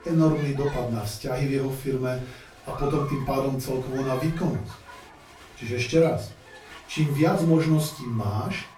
enormný dopad na vzťahy v jeho firme a potom tým pádom celkovo na výkonnosť. Čiže ešte raz, čím viac možností máš,